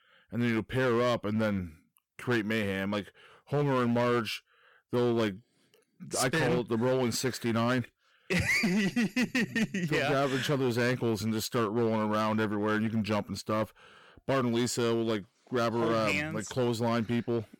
and then you'll pair up and then create mayhem. Like Homer and Marge, they'll like, Spin. I call it the Rolling 69. they'll yeah. grab each other's ankles and just start rolling around everywhere, and you can jump and stuff. Bart and Lisa will like grab hold her um, like clothesline people.